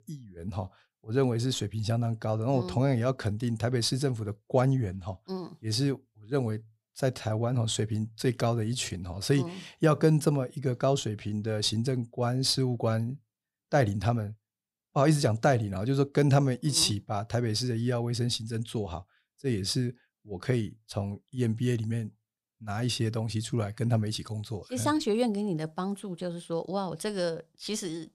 议员哈、哦，我认为是水平相当高的、嗯。那我同样也要肯定台北市政府的官员哈、哦，嗯，也是。认为在台湾哦水平最高的一群哦，所以要跟这么一个高水平的行政官、事务官带领他们，不好意思讲带领啊，就是跟他们一起把台北市的医药卫生行政做好，这也是我可以从 EMBA 里面。拿一些东西出来跟他们一起工作。商学院给你的帮助就是说、嗯，哇，这个其实